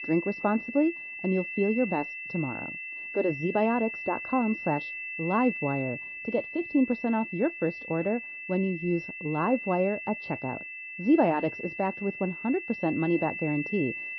drink responsibly, and you'll feel your best tomorrow. Go to ZBiotics.com slash LiveWire to get 15% off your first order when you use LiveWire at checkout. ZBiotics is backed with 100% money-back guarantee,